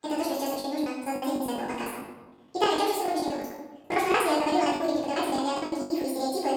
Это то, что сейчас очень нужно создательнице этого подкаста. Итак, о чем же сегодняшний выпуск? В прошлый раз я говорила о фигуре преподавателя и о том, какие мифы и стереотипы